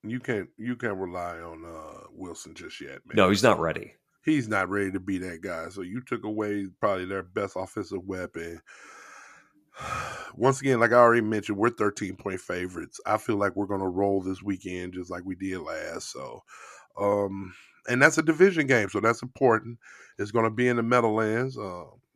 You can't. You can't rely on uh, Wilson just yet, man. No, he's so, not ready. He's not ready to be that guy. So you took away probably their best offensive weapon. Once again, like I already mentioned, we're thirteen point favorites. I feel like we're going to roll this weekend, just like we did last. So, um and that's a division game, so that's important. It's going to be in the Meadowlands. Uh,